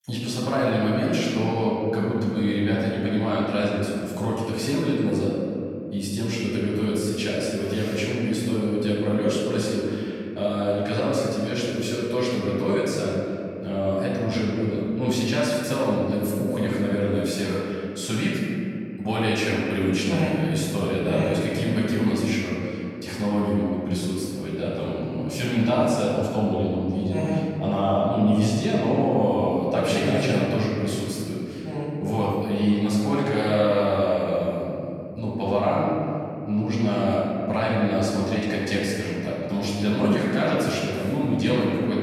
есть просто правильный момент, что как будто бы ребята не понимают разницу там, в крокетах 7 лет назад. И с тем, что это готовится сейчас. И вот я почему историю у тебя про Леш спросил, не казалось ли тебе, что все то, что готовится, это уже было? Ну, сейчас в целом для, в кухнях, наверное, всех сувит более чем привычная mm-hmm. история. Да? Mm-hmm. То есть какие, какие у нас еще технологии могут присутствовать? да? Там ферментация там, в том или ином виде. Mm-hmm. Она ну, не везде, но Вообще так или иначе она тоже присутствует. Mm-hmm. Вот. И насколько... Ну поварам нужно правильно смотреть контекст, скажем так, потому что для многих кажется, что там, ну мы делаем